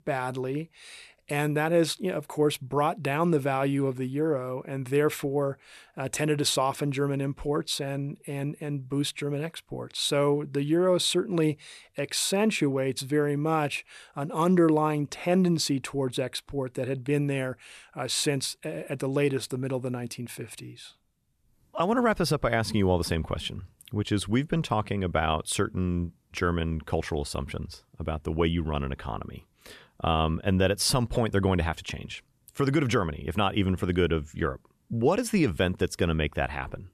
badly. And that has, you know, of course, brought down the value of the euro and therefore uh, tended to soften German imports and, and, and boost German exports. So the euro certainly accentuates very much an underlying tendency towards export that had been there uh, since, uh, at the latest, the middle of the 1950s. I want to wrap this up by asking you all the same question, which is we've been talking about certain German cultural assumptions about the way you run an economy. Um, and that at some point they're going to have to change, for the good of Germany, if not even for the good of Europe. What is the event that's going to make that happen?